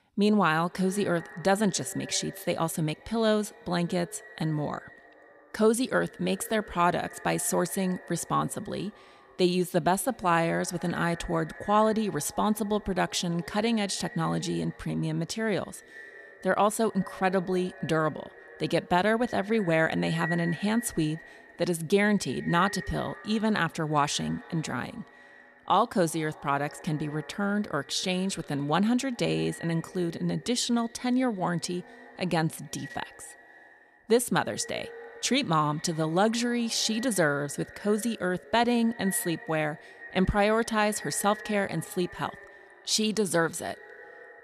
Meanwhile, Cozy Earth doesn't just make sheets, they also make pillows, blankets, and more. Cozy Earth makes their products by sourcing responsibly. They use the best suppliers with an eye toward quality, responsible production, cutting edge technology, and premium materials. They're also incredibly durable. They get better with every wear, and they have an enhanced weave that is guaranteed not to pill even after washing and drying. All Cozy Earth products can be returned or exchanged within 100 days and include an additional 10 year warranty against defects. This Mother's Day, treat mom to the luxury she deserves with Cozy Earth bedding and sleepwear and prioritize her self care and sleep health. She deserves it.